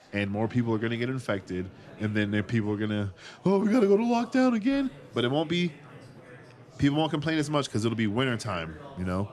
And more people are going to get infected, and then their people are going to, oh, we got to go to lockdown again. But it won't be, people won't complain as much because it'll be winter time, you know.